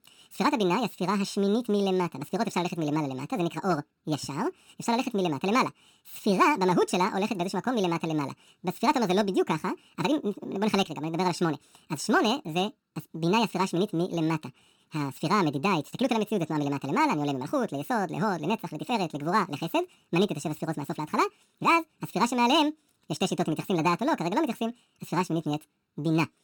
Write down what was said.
ספירת הבינה היא הספירה השמינית מלמטה. בספירות אפשר ללכת מלמעלה למטה, זה נקרא אור ישר. אפשר ללכת מלמטה למעלה. ספירה, במהות שלה, הולכת באיזשהו מקום מלמטה למעלה. בספירה, אתה אומר, זה לא בדיוק ככה, אבל אם... בואו נחלק רגע, בואו נדבר על השמונה. אז שמונה זה, בינה היא הספירה השמינית מלמטה. הספירה, המדידה, ההסתכלות על המציאות, זה תנועה מלמטה למעלה, אני עולה ממלכות, ליסוד, להוד, לנצח, לתפארת, לגבורה, לחסד, מנית את השבע ספירות מהסוף להתחלה, ואז הספירה שמעליהם, יש שתי שיטות אם מתייחסים לדעת או לא, כרגע לא מתייחסים, הספירה השמינית נהיית בינה.